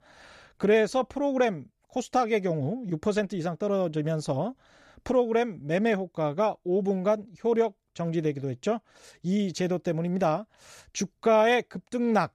그래서 프로그램 코스닥의 경우 6% 이상 떨어지면서 프로그램 매매 효과가 5분간 효력 정지되기도 했죠. 이 제도 때문입니다. 주가의 급등락